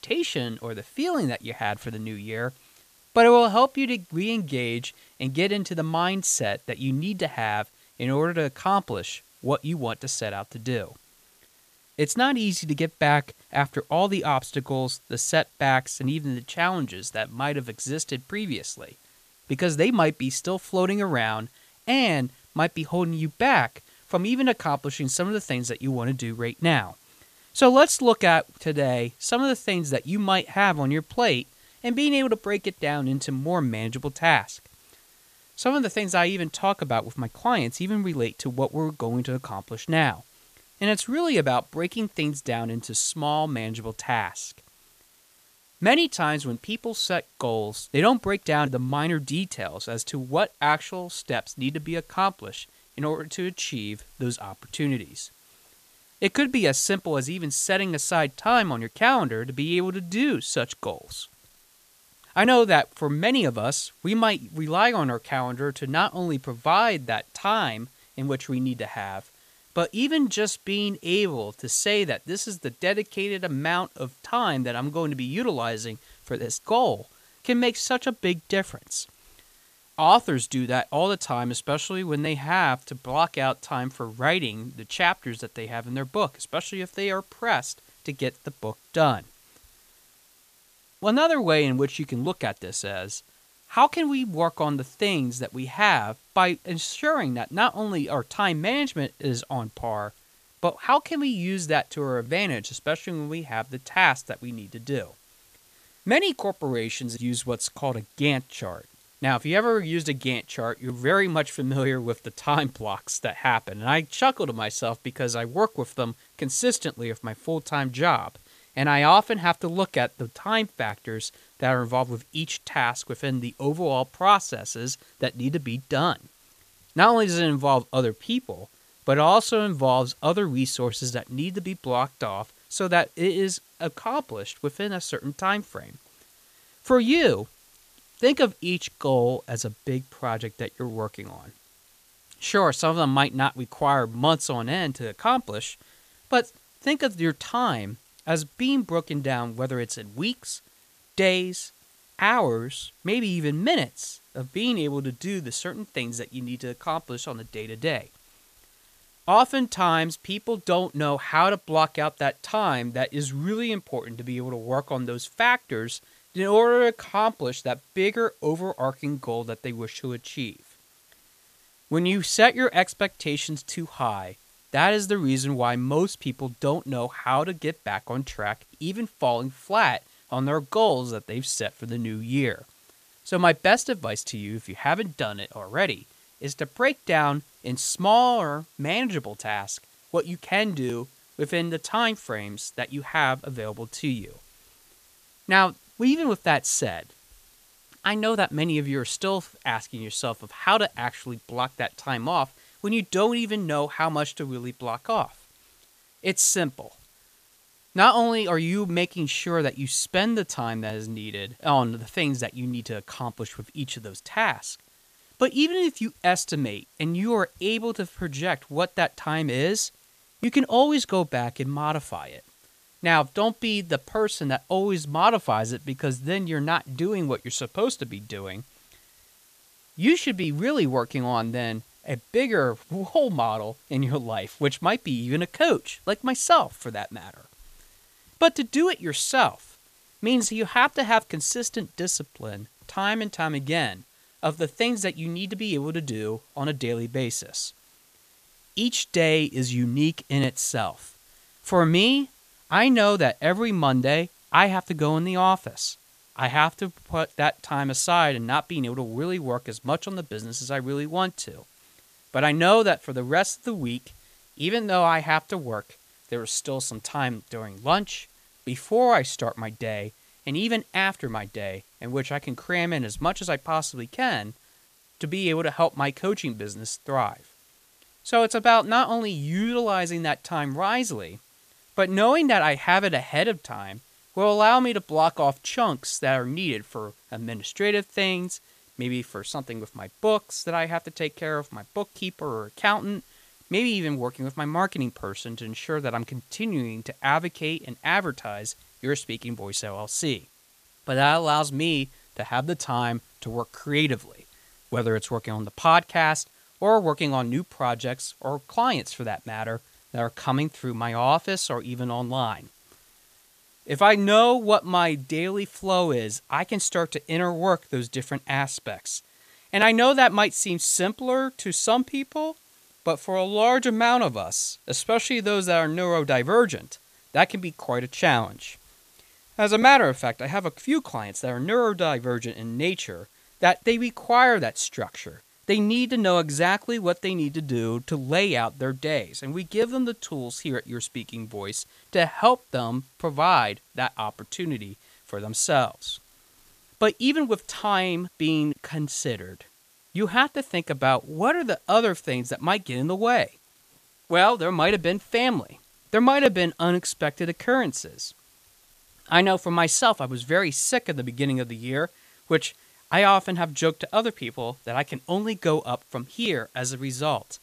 or the feeling that you had for the new year but it will help you to re-engage and get into the mindset that you need to have in order to accomplish what you want to set out to do. It's not easy to get back after all the obstacles, the setbacks, and even the challenges that might have existed previously because they might be still floating around and might be holding you back from even accomplishing some of the things that you want to do right now. So let's look at today some of the things that you might have on your plate and being able to break it down into more manageable tasks. Some of the things I even talk about with my clients even relate to what we're going to accomplish now. And it's really about breaking things down into small, manageable tasks. Many times, when people set goals, they don't break down the minor details as to what actual steps need to be accomplished in order to achieve those opportunities. It could be as simple as even setting aside time on your calendar to be able to do such goals. I know that for many of us, we might rely on our calendar to not only provide that time in which we need to have, but even just being able to say that this is the dedicated amount of time that I'm going to be utilizing for this goal can make such a big difference. Authors do that all the time, especially when they have to block out time for writing the chapters that they have in their book, especially if they are pressed to get the book done. Another way in which you can look at this is how can we work on the things that we have by ensuring that not only our time management is on par, but how can we use that to our advantage, especially when we have the tasks that we need to do? Many corporations use what's called a Gantt chart. Now, if you ever used a Gantt chart, you're very much familiar with the time blocks that happen. And I chuckle to myself because I work with them consistently with my full time job. And I often have to look at the time factors that are involved with each task within the overall processes that need to be done. Not only does it involve other people, but it also involves other resources that need to be blocked off so that it is accomplished within a certain time frame. For you, think of each goal as a big project that you're working on sure some of them might not require months on end to accomplish but think of your time as being broken down whether it's in weeks days hours maybe even minutes of being able to do the certain things that you need to accomplish on a day-to-day oftentimes people don't know how to block out that time that is really important to be able to work on those factors in order to accomplish that bigger overarching goal that they wish to achieve. When you set your expectations too high, that is the reason why most people don't know how to get back on track, even falling flat on their goals that they've set for the new year. So my best advice to you if you haven't done it already, is to break down in smaller, manageable tasks what you can do within the time frames that you have available to you. Now well even with that said i know that many of you are still asking yourself of how to actually block that time off when you don't even know how much to really block off it's simple not only are you making sure that you spend the time that is needed on the things that you need to accomplish with each of those tasks but even if you estimate and you are able to project what that time is you can always go back and modify it Now, don't be the person that always modifies it because then you're not doing what you're supposed to be doing. You should be really working on then a bigger role model in your life, which might be even a coach like myself for that matter. But to do it yourself means you have to have consistent discipline time and time again of the things that you need to be able to do on a daily basis. Each day is unique in itself. For me, I know that every Monday I have to go in the office. I have to put that time aside and not being able to really work as much on the business as I really want to. But I know that for the rest of the week, even though I have to work, there is still some time during lunch, before I start my day, and even after my day in which I can cram in as much as I possibly can to be able to help my coaching business thrive. So it's about not only utilizing that time wisely. But knowing that I have it ahead of time will allow me to block off chunks that are needed for administrative things, maybe for something with my books that I have to take care of, my bookkeeper or accountant, maybe even working with my marketing person to ensure that I'm continuing to advocate and advertise your speaking voice LLC. But that allows me to have the time to work creatively, whether it's working on the podcast or working on new projects or clients for that matter. That are coming through my office or even online. If I know what my daily flow is, I can start to interwork those different aspects. And I know that might seem simpler to some people, but for a large amount of us, especially those that are neurodivergent, that can be quite a challenge. As a matter of fact, I have a few clients that are neurodivergent in nature that they require that structure. They need to know exactly what they need to do to lay out their days. And we give them the tools here at Your Speaking Voice to help them provide that opportunity for themselves. But even with time being considered, you have to think about what are the other things that might get in the way? Well, there might have been family, there might have been unexpected occurrences. I know for myself, I was very sick at the beginning of the year, which I often have joked to other people that I can only go up from here as a result,